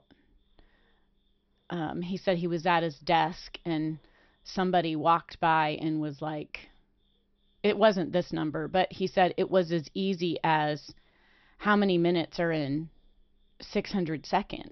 um, he said he was at his desk and somebody walked by and was like, it wasn't this number, but he said it was as easy as how many minutes are in 600